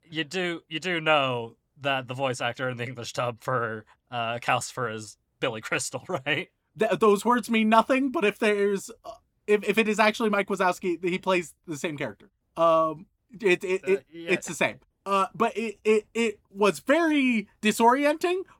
you do you do know that the voice actor in the English dub for uh, for is Billy Crystal, right? Th- those words mean nothing, but if there's uh, if, if it is actually Mike Wazowski, he plays the same character. Um, it's, it, it, uh, yeah. it's the same, uh, but it, it, it was very disorienting,